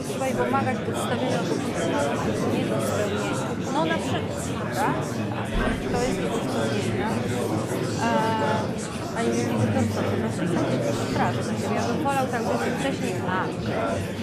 trzeba jej pomagać bez stawiania na początku warunków nie No na przykład, prawda? Tak, jeśli to jest nie do spełnienia. A inkwizytor, co ty napisałeś, chyba się obraża na ciebie, ja bym wolał tę audycję wcześniej, a wcześniej,